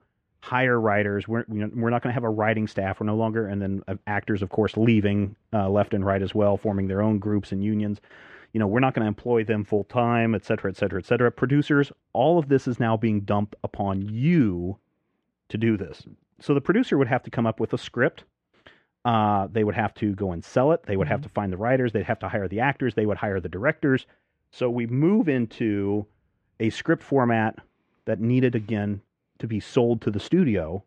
hire writers we're, we're not going to have a writing staff we're no longer and then actors of course leaving uh, left and right as well forming their own groups and unions you know we're not going to employ them full-time et cetera et cetera et cetera producers all of this is now being dumped upon you to do this so the producer would have to come up with a script uh, they would have to go and sell it. They would have mm-hmm. to find the writers. They'd have to hire the actors. They would hire the directors. So we move into a script format that needed again to be sold to the studio.